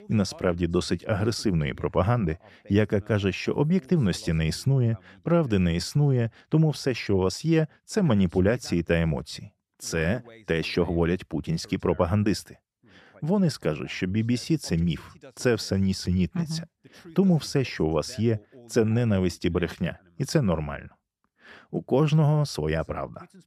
і насправді досить агресивної пропаганди, яка каже, що об'єктивності не існує, правди не існує, тому все, що у вас є, це маніпуляції та емоції. Це те, що говорять путінські пропагандисти. Вони скажуть, що BBC – це міф, це все нісенітниця. Тому все, що у вас є, це ненависті брехня, і це нормально. У кожного своя правда.